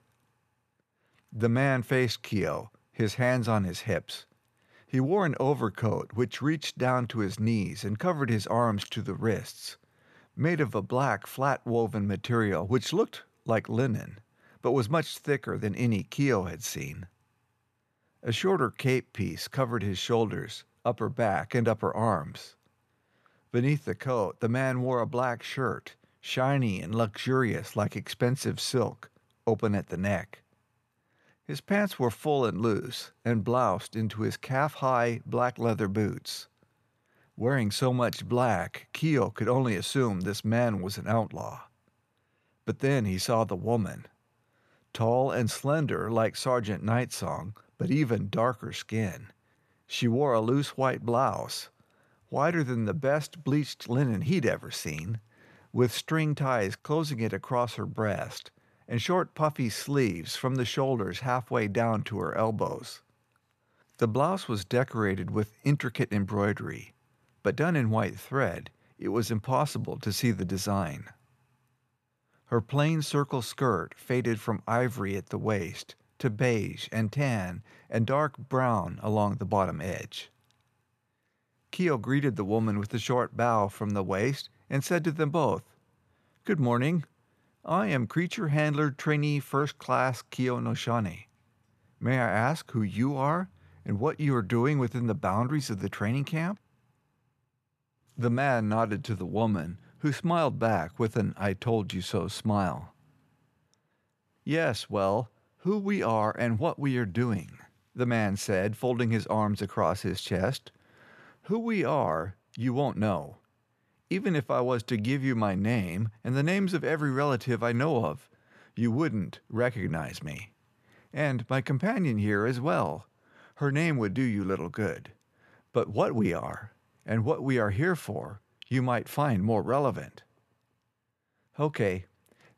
The man faced Keo, his hands on his hips. He wore an overcoat which reached down to his knees and covered his arms to the wrists made of a black flat woven material which looked like linen but was much thicker than any keo had seen a shorter cape piece covered his shoulders upper back and upper arms beneath the coat the man wore a black shirt shiny and luxurious like expensive silk open at the neck his pants were full and loose and bloused into his calf high black leather boots. Wearing so much black, Keo could only assume this man was an outlaw. But then he saw the woman. Tall and slender like Sergeant Nightsong, but even darker skin. She wore a loose white blouse, whiter than the best bleached linen he'd ever seen, with string ties closing it across her breast, and short puffy sleeves from the shoulders halfway down to her elbows. The blouse was decorated with intricate embroidery— but done in white thread, it was impossible to see the design. Her plain circle skirt faded from ivory at the waist to beige and tan and dark brown along the bottom edge. Keo greeted the woman with a short bow from the waist and said to them both Good morning. I am creature handler trainee first class Keo Noshani. May I ask who you are and what you are doing within the boundaries of the training camp? The man nodded to the woman who smiled back with an i told you so smile. "Yes, well, who we are and what we are doing," the man said, folding his arms across his chest, "who we are you won't know. Even if I was to give you my name and the names of every relative I know of, you wouldn't recognize me. And my companion here as well. Her name would do you little good, but what we are" And what we are here for, you might find more relevant. Okay,